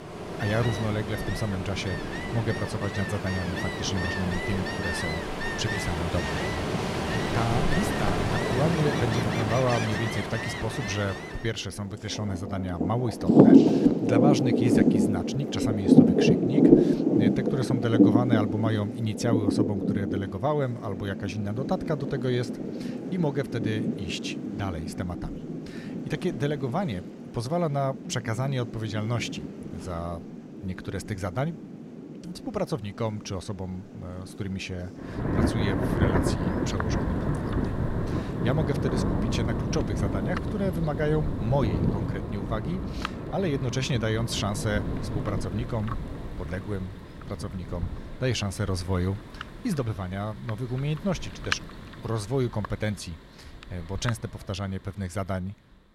a ja równolegle w tym samym czasie mogę pracować nad zadaniami faktycznie ważnymi, tymi, które są przypisane do mnie. Ta lista aktualnie będzie wyglądała mniej więcej w taki sposób, że po pierwsze są wykreślone zadania mało istotne, dla ważnych jest jakiś znacznik, czasami jest to wykrzyknik. Te, które są delegowane, albo mają inicjały osobom, które delegowałem, albo jakaś inna dodatka do tego jest, i mogę wtedy iść dalej z tematami. I takie delegowanie pozwala na przekazanie odpowiedzialności za niektóre z tych zadań współpracownikom czy osobom, z którymi się pracuje w relacji przełożony podwładny. Ja mogę wtedy skupić się na kluczowych zadaniach, które wymagają mojej konkretnie uwagi, ale jednocześnie dając szansę współpracownikom podległym pracownikom daje szansę rozwoju i zdobywania nowych umiejętności czy też rozwoju kompetencji, bo częste powtarzanie pewnych zadań